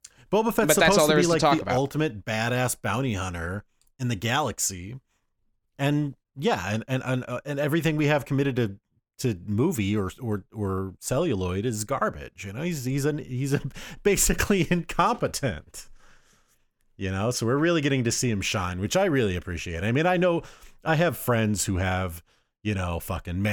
Boba Fett's but supposed that's all to be to like talk the about. ultimate badass bounty hunter in the galaxy, and yeah, and and and, uh, and everything we have committed to to movie or or or celluloid is garbage. You know, he's he's an, he's a basically incompetent. You know, so we're really getting to see him shine, which I really appreciate. I mean, I know I have friends who have you know fucking